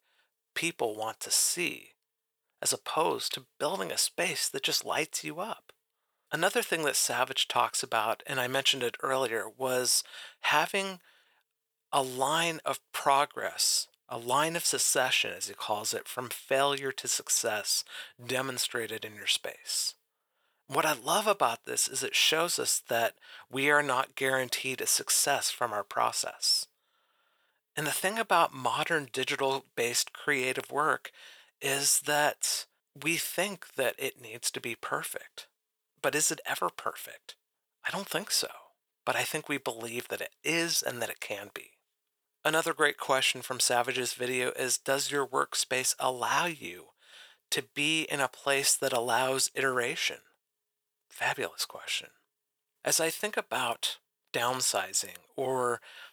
people want to see as opposed to building a space that just lights you up? Another thing that Savage talks about, and I mentioned it earlier, was having a line of progress, a line of succession, as he calls it, from failure to success demonstrated in your space. What I love about this is it shows us that we are not guaranteed a success from our process. And the thing about modern digital-based creative work is that we think that it needs to be perfect. But is it ever perfect? I don't think so. But I think we believe that it is and that it can be. Another great question from Savage's video is does your workspace allow you to be in a place that allows iteration? Fabulous question. As I think about Downsizing or